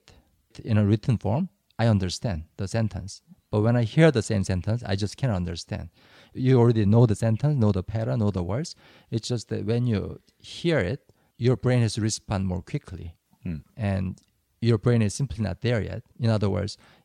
in a written form i understand the sentence but when i hear the same sentence i just can't understand you already know the sentence know the pattern know the words it's just that when you hear it your brain has to respond more quickly mm. and your brain is simply not there yet in other words